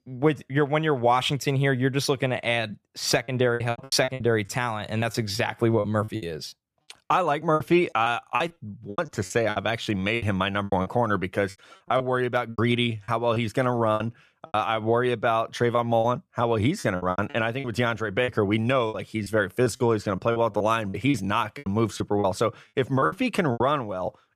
with your, when you're washington here you're just looking to add secondary help secondary talent and that's exactly what murphy is i like murphy uh, i want to say i've actually made him my number one corner because i worry about greedy how well he's going to run uh, I worry about Trayvon Mullen. How well he's going to run, and I think with DeAndre Baker, we know like he's very physical. He's going to play well at the line, but he's not going to move super well. So if Murphy can run well,